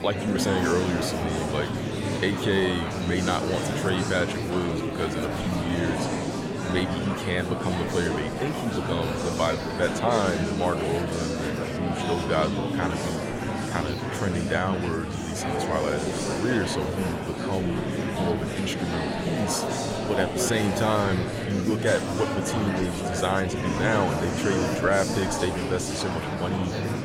like you were saying earlier, Salim, like AK may not want to trade Patrick Williams because in a few years, maybe he can become the player they think he becomes. And by that time, DeMar DeRozan and Boosh, those guys would kind of be. Kind of trending downwards, at least in the twilight of their career. So he would become more of an instrumental piece. But at the same time, you look at what the team is designed to do now, and they've traded draft picks. They've invested so much money